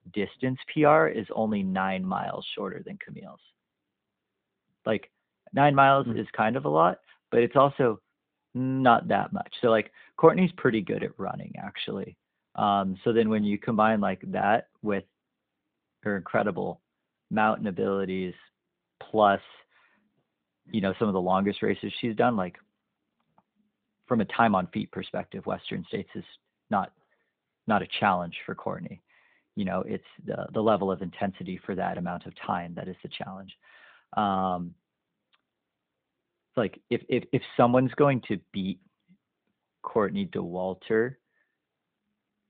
distance PR is only nine miles shorter than Camille's. Like, nine miles mm-hmm. is kind of a lot, but it's also not that much. So, like, Courtney's pretty good at running, actually. Um, so then, when you combine like that with her incredible mountain abilities plus you know some of the longest races she's done like from a time on feet perspective western states is not not a challenge for Courtney you know it's the the level of intensity for that amount of time that is the challenge um like if if, if someone's going to beat Courtney de Walter